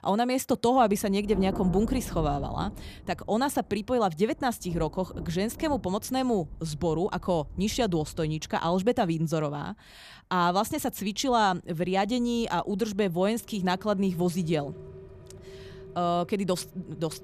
a ona miesto toho, aby sa niekde v nejakom bunkri schovávala, tak ona sa pripojila v 19 rokoch k ženskému pomocnému zboru ako nižšia dôstojnička Alžbeta Vindzorová a vlastne sa cvičila v riadení a údržbe vojenských nákladných vozidiel kedy dos dos